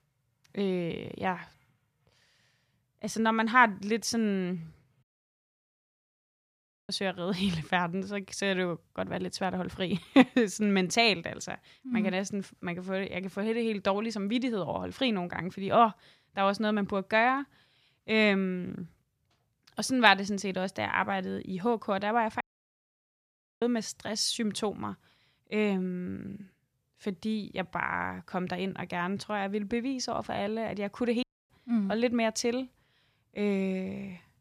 Øh, ja. Altså, når man har lidt sådan forsøge at redde hele verden, så kan det jo godt være lidt svært at holde fri. sådan mentalt, altså. Mm. Man kan sådan, man kan få, jeg kan få det helt dårlige som vidtighed over at holde fri nogle gange, fordi, åh, der er også noget, man burde gøre. Øhm, og sådan var det sådan set også, da jeg arbejdede i HK, der var jeg faktisk periode med stresssymptomer. Øhm, fordi jeg bare kom der ind og gerne, tror jeg, ville bevise over for alle, at jeg kunne det hele, mm. og lidt mere til.